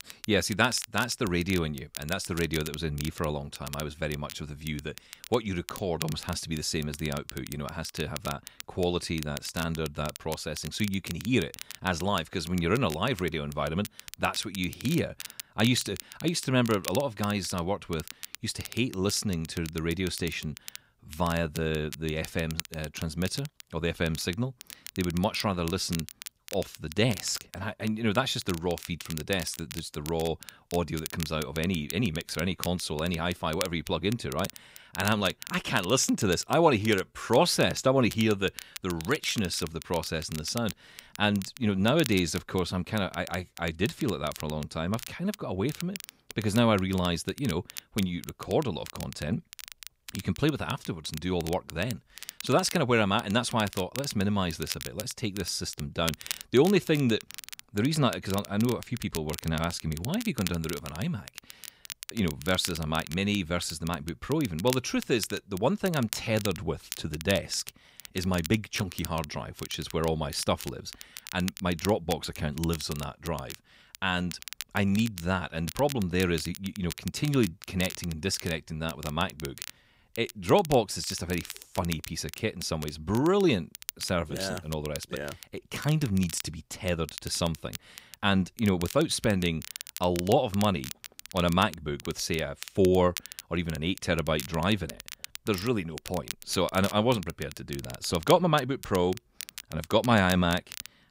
Yeah, see, that's that's the radio in you, and that's the radio that was in me for a long time. I was very much of the view that what you record almost has to be the same as the output. You know, it has to have that quality, that standard, that processing, so you can hear it as live. Because when you're in a live radio environment, that's what you hear. I used to, I used to remember a lot of guys I worked with used to hate listening to the radio station via the the FM transmitter or the FM signal. They would much rather listen off the desk and, I, and you know that's just the raw feed from the desk that the raw audio that comes out of any any mixer any console any hi-fi whatever you plug into right and i'm like i can't listen to this i want to hear it processed i want to hear the the richness of the process and the sound and you know nowadays of course i'm kind of I, I i did feel like that for a long time i've kind of got away from it because now i realize that you know when you record a lot of content You can play with it afterwards and do all the work then. So that's kind of where I'm at. And that's why I thought, let's minimize this a bit. Let's take this system down. The only thing that, the reason I, because I know a few people were kind of asking me, why have you gone down the route of an iMac? You know, versus a Mac Mini versus the MacBook Pro, even. Well, the truth is that the one thing I'm tethered with to the desk is my big chunky hard drive, which is where all my stuff lives. And my Dropbox account lives on that drive. And I need that. And the problem there is, you know, continually connecting and disconnecting that with a MacBook. It, Dropbox is just a very funny piece of kit in some ways. Brilliant service yeah. and all the rest, but yeah. it kind of needs to be tethered to something. And, you know, without spending a lot of money on a MacBook with, say, a four or even an eight terabyte drive in it, there's really no point. So and I wasn't prepared to do that. So I've got my MacBook Pro and I've got my iMac